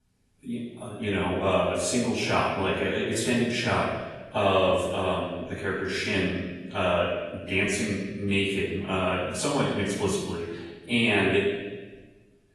you know, a single shot, like an extended shot of um, the character Shin uh, dancing naked, uh, somewhat inexplicably, and